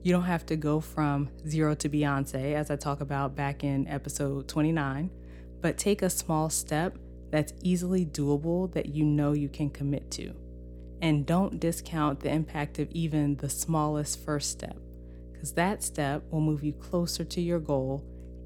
You don't have to go from zero to Beyonce, as I talk about back in episode 29, but take a small step that's easily doable that you know you can commit to. And don't discount the impact of even the smallest first step, because that step will move you closer to your goal